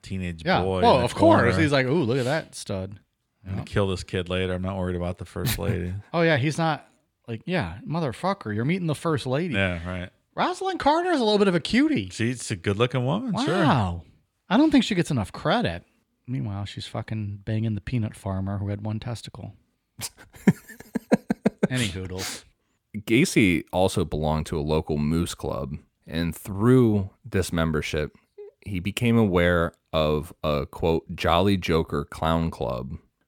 teenage yeah. boy. Yeah, Well, of corner. course. He's like, ooh, look at that stud. Yep. I'm gonna kill this kid later. I'm not worried about the first lady. oh yeah, he's not like, yeah, motherfucker, you're meeting the first lady. Yeah, right. Rosalind Carter's a little bit of a cutie. She's a good looking woman, wow. sure. Wow. I don't think she gets enough credit. Meanwhile, she's fucking banging the peanut farmer who had one testicle. Any doodles. Gacy also belonged to a local moose club, and through this membership, he became aware of a quote Jolly Joker clown club,